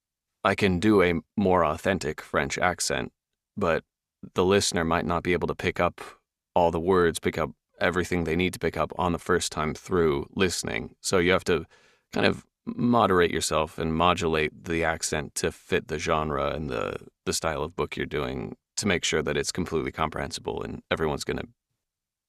i can do a more authentic french accent but the listener might not be able to pick up all the words pick up everything they need to pick up on the first time through listening so you have to kind of moderate yourself and modulate the accent to fit the genre and the the style of book you're doing to make sure that it's completely comprehensible and everyone's going